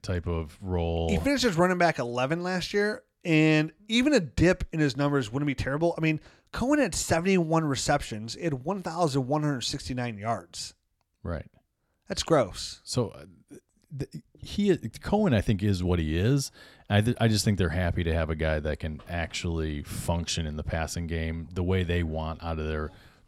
type of role. He finished as running back eleven last year. And even a dip in his numbers wouldn't be terrible. I mean, Cohen had seventy-one receptions. He had one thousand one hundred sixty-nine yards. Right. That's gross. So uh, the, he, Cohen, I think, is what he is. I th- I just think they're happy to have a guy that can actually function in the passing game the way they want out of their